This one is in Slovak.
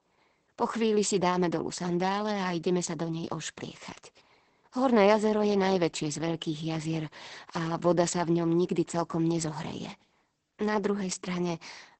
Po chvíli si dáme dolu sandále a ideme sa do nej ošpliechať. Horné jazero je najväčšie z veľkých jazier a voda sa v ňom nikdy celkom nezohreje. Na druhej strane,